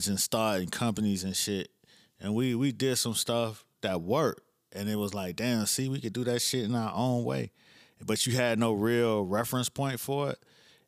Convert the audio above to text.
and starting companies and shit and we we did some stuff that worked and it was like, damn, see, we could do that shit in our own way. But you had no real reference point for it.